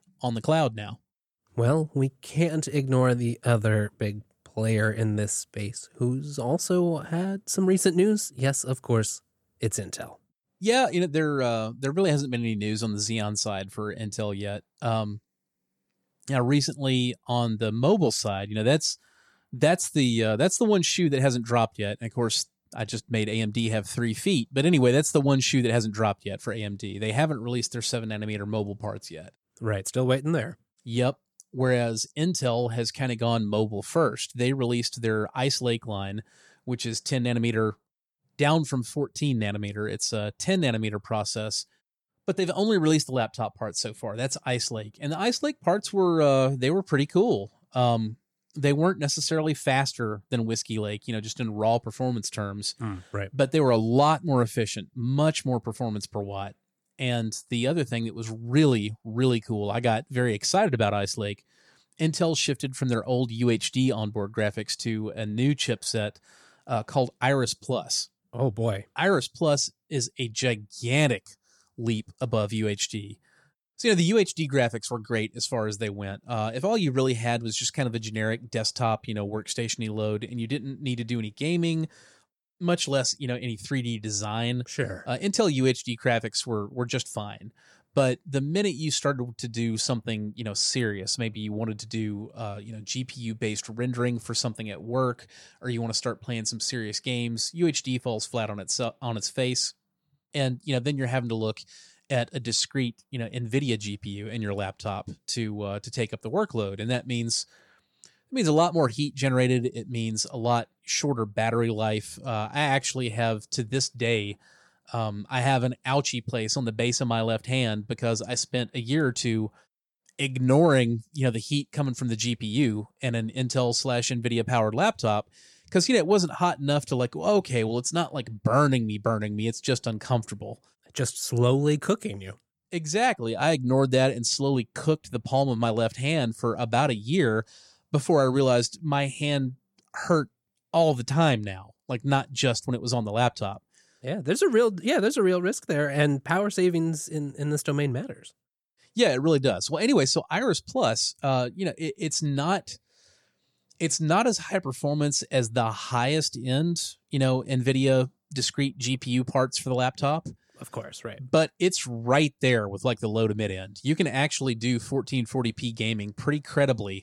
on the cloud now. Well, we can't ignore the other big. Player in this space who's also had some recent news. Yes, of course, it's Intel. Yeah, you know, there uh, there really hasn't been any news on the Xeon side for Intel yet. Um now recently on the mobile side, you know, that's that's the uh that's the one shoe that hasn't dropped yet. And of course, I just made AMD have three feet, but anyway, that's the one shoe that hasn't dropped yet for AMD. They haven't released their seven nanometer mobile parts yet. Right, still waiting there. Yep. Whereas Intel has kind of gone mobile first, they released their Ice Lake line, which is 10 nanometer, down from 14 nanometer. It's a 10 nanometer process, but they've only released the laptop parts so far. That's Ice Lake, and the Ice Lake parts were uh, they were pretty cool. Um, they weren't necessarily faster than Whiskey Lake, you know, just in raw performance terms, mm, right? But they were a lot more efficient, much more performance per watt. And the other thing that was really, really cool, I got very excited about Ice Lake. Intel shifted from their old UHD onboard graphics to a new chipset uh, called Iris Plus. Oh boy. Iris Plus is a gigantic leap above UHD. So, you know, the UHD graphics were great as far as they went. Uh, if all you really had was just kind of a generic desktop, you know, workstationy load, and you didn't need to do any gaming, much less, you know, any three D design. Sure, uh, Intel UHD graphics were were just fine, but the minute you started to do something, you know, serious, maybe you wanted to do, uh, you know, GPU based rendering for something at work, or you want to start playing some serious games, UHD falls flat on its on its face, and you know, then you're having to look at a discrete, you know, NVIDIA GPU in your laptop to uh, to take up the workload, and that means it means a lot more heat generated. It means a lot shorter battery life uh, i actually have to this day um, i have an ouchy place on the base of my left hand because i spent a year or two ignoring you know the heat coming from the gpu and an intel slash nvidia powered laptop because you know it wasn't hot enough to like well, okay well it's not like burning me burning me it's just uncomfortable just slowly cooking you exactly i ignored that and slowly cooked the palm of my left hand for about a year before i realized my hand hurt all the time now like not just when it was on the laptop yeah there's a real yeah there's a real risk there and power savings in in this domain matters yeah it really does well anyway so iris plus uh you know it, it's not it's not as high performance as the highest end you know nvidia discrete gpu parts for the laptop of course right but it's right there with like the low to mid end you can actually do 1440p gaming pretty credibly